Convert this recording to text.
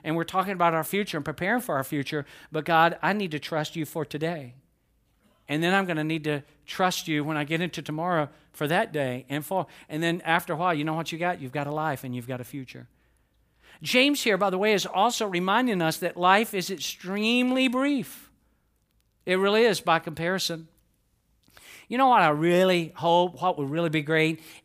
and we're talking about our future and preparing for our future but god i need to trust you for today and then i'm going to need to trust you when i get into tomorrow for that day and for and then after a while you know what you got you've got a life and you've got a future james here by the way is also reminding us that life is extremely brief it really is by comparison you know what, I really hope, what would really be great